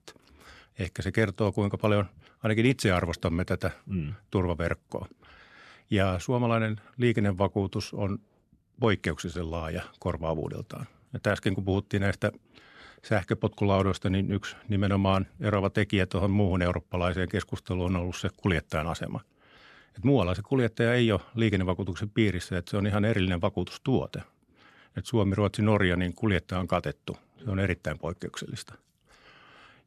Ehkä se kertoo, kuinka paljon ainakin itse arvostamme tätä mm. turvaverkkoa. Ja suomalainen liikennevakuutus on poikkeuksellisen laaja korvaavuudeltaan. Ja äsken kun puhuttiin näistä sähköpotkulaudoista, niin yksi nimenomaan erova tekijä tuohon muuhun eurooppalaiseen keskusteluun on ollut se kuljettajan asema. Että muualla se kuljettaja ei ole liikennevakuutuksen piirissä, että se on ihan erillinen vakuutustuote. Et Suomi, Ruotsi, Norja, niin kuljettaja on katettu. Se on erittäin poikkeuksellista.